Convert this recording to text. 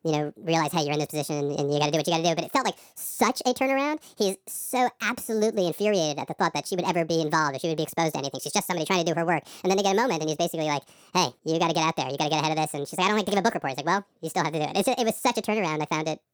you know, realize, hey, you're in this position, and, and you got to do what you got to do. But it felt like such a turnaround. He's so absolutely infuriated at the thought that she would ever be involved, or she would be exposed to anything. She's just somebody trying to do her work. And then they get a moment, and he's basically like, hey, you got to get out there, you got to get ahead of this. And she's like, I don't like to give a book report. He's like, well, you still have to do it. It's just, it was such a turnaround, I found it